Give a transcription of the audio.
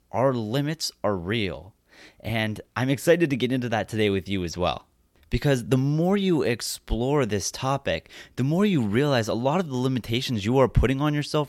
our limits are real. And I'm excited to get into that today with you as well because the more you explore this topic the more you realize a lot of the limitations you are putting on yourself